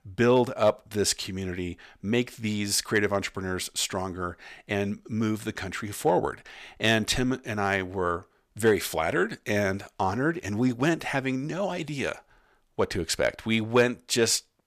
build up this community, make these creative entrepreneurs stronger, and move the country forward. And Tim and I were. Very flattered and honored. And we went having no idea what to expect. We went just